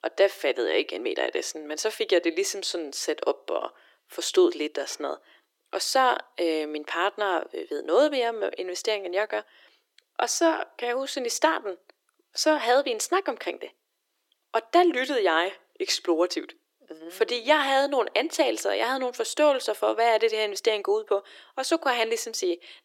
og der fattede jeg ikke en meter af det. Sådan, men så fik jeg det ligesom sådan sat op og forstod lidt og sådan noget. Og så, øh, min partner ved noget mere med investeringen, end jeg gør. Og så kan jeg huske, at i starten, så havde vi en snak omkring det. Og der lyttede jeg eksplorativt. Mm. Fordi jeg havde nogle antagelser, jeg havde nogle forståelser for, hvad er det, det her investering går ud på. Og så kunne han ligesom sige,